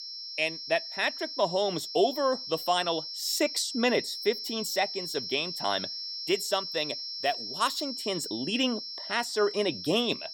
And that Patrick Mahomes, over the final six minutes, 15 seconds of game time, did something that Washington's leading passer in a game